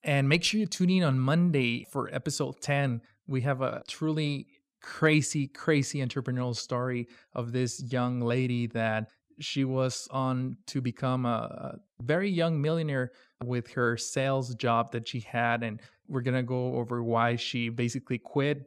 And make sure you tune in on Monday for episode 10. We have a truly crazy, crazy entrepreneurial story of this young lady that she was on to become a, a very young millionaire with her sales job that she had. And we're gonna go over why she basically quit,